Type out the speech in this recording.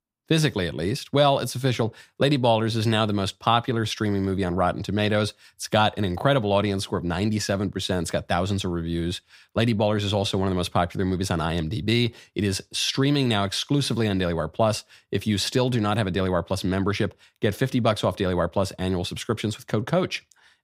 physically at least well it's official lady ballers is now the most popular streaming movie on rotten tomatoes it's got an incredible audience score of 97% it's got thousands of reviews lady ballers is also one of the most popular movies on imdb it is streaming now exclusively on daily wire plus if you still do not have a daily wire plus membership get 50 bucks off daily wire plus annual subscriptions with code coach